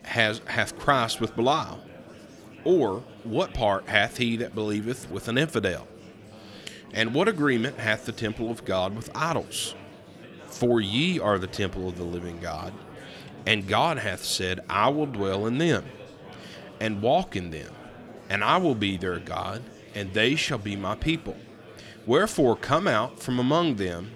has, hath christ with belial or what part hath he that believeth with an infidel and what agreement hath the temple of god with idols. for ye are the temple of the living god and god hath said i will dwell in them and walk in them and i will be their god and they shall be my people wherefore come out from among them.